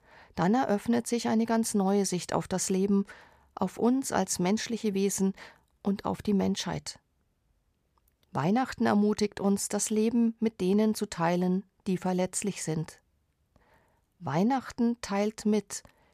dann eröffnet sich eine ganz neue Sicht auf das Leben, auf uns als menschliche Wesen und auf die Menschheit. Weihnachten ermutigt uns, das Leben mit denen zu teilen, die verletzlich sind. Weihnachten teilt mit,